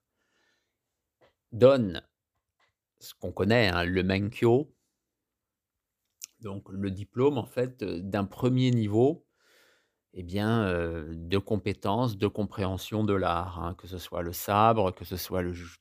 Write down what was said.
donne ce qu'on connaît, hein, le « menkyo », donc le diplôme en fait d'un premier niveau eh bien, euh, de compétence, de compréhension de l'art, hein, que ce soit le sabre, que ce soit le